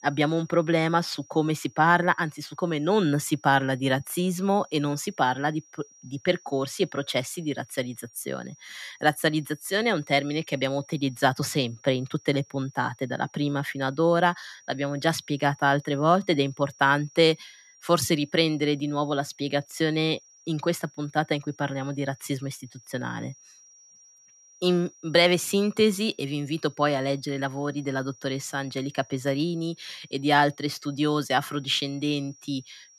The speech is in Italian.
Abbiamo un problema su come si parla, anzi su come non si parla di razzismo e non si parla di, di percorsi e processi di razzializzazione. Razzializzazione è un termine che abbiamo utilizzato sempre in tutte le puntate, dalla prima fino ad ora, l'abbiamo già spiegata altre volte ed è importante forse riprendere di nuovo la spiegazione in questa puntata in cui parliamo di razzismo istituzionale. In breve sintesi, e vi invito poi a leggere i lavori della dottoressa Angelica Pesarini e di altre studiose afrodiscendenti